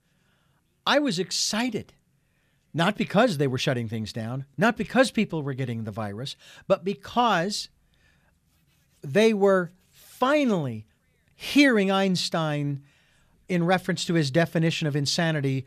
I was excited, not because they were shutting things down, not because people were getting the virus, but because they were finally hearing Einstein in reference to his definition of insanity